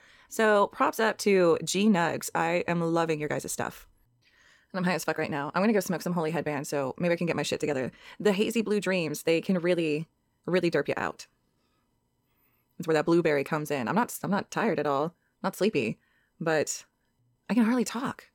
So props up to G Nugs. I am loving your guys' stuff. And I'm high as fuck right now. I'm gonna go smoke some holy headband, so maybe I can get my shit together. The hazy blue dreams—they can really, really derp you out. It's where that blueberry comes in. I'm not—I'm not tired at all, I'm not sleepy, but I can hardly talk.